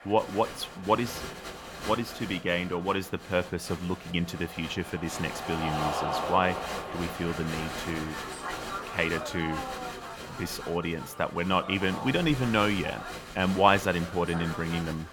what what's what is what is to be gained or what is the purpose of looking into the future for this next billion users why do we feel the need to cater to this audience that we're not even we don't even know yet and why is that important in bringing them